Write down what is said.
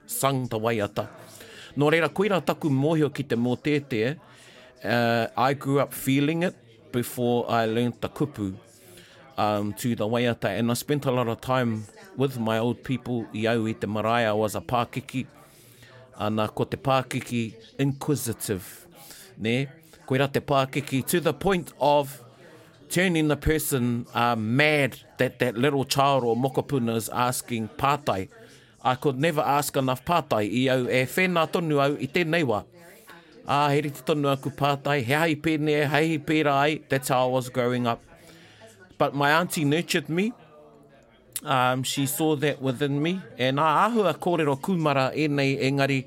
sung the waiata. Nō reira, koe rā tāku mōhio ki te motete, uh, I grew up feeling it before I learnt the kupu um, to the waiata, and I spent a lot of time with my old people i au i te marae, I was a pākiki, ana ko te pākiki inquisitive, koe rā te pākiki, to the point of, turning the person um, mad that that little child or mokopuna is asking pātai. I could never ask enough pātai i au e whēnā tonu au i tēnei wā. Ah, heri te neiwa. Uh, he tonu aku pātai, hea hi pēne, he hi pēra ai. That's how I was growing up. But my auntie nurtured me. Um, she saw that within me. And I uh, ahua kōrero kumara e nei, engari.